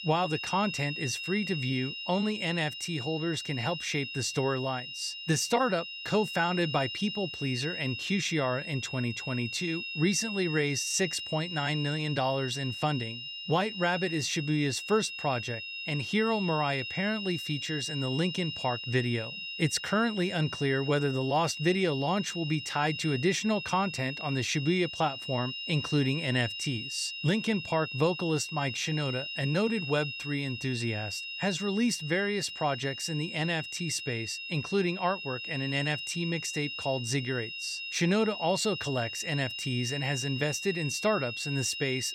While the content is free to view, only NFT holders can help shape the storylines. The startup, co-founded by People Pleaser and QCR in 2022, recently raised 6.9 million dollars in funding. White Rabbit is Shibuya's first project. And Hero Mariah apparently features in the Linkin Park video. It's currently unclear whether the Lost video launch will be tied to additional content on the Shibuya platform including NFTs. Linkin Park vocalist Mike Shinoda, a noted Web3 enthusiast, has released various projects in the NFT space including artwork and an NFT mixtape called Ziggurates. Shinoda also collects NFTs and has invested in startups in the space